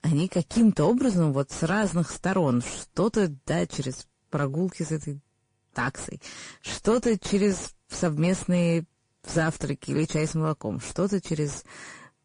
они каким-то образом вот с разных сторон. Что-то, да, через прогулки с этой таксой, что-то через совместные завтраки или чай с молоком, что-то через